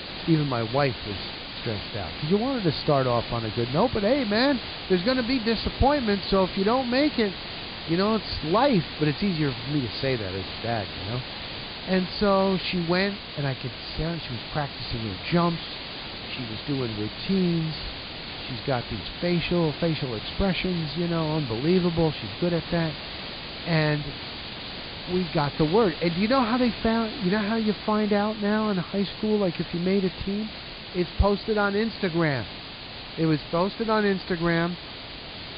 even my wife was stressed out because you wanted to start off on a good note. But hey, man, there's going to be disappointment. So if you don't make it, you know it's life. But it's easier for me to say that as the dad, you know. And so she went, and I could see she was practicing her jumps she was doing routines she's got these facial facial expressions you know unbelievable she's good at that and we got the word and do you know how they found you know how you find out now in high school like if you made a team it's posted on instagram it was posted on instagram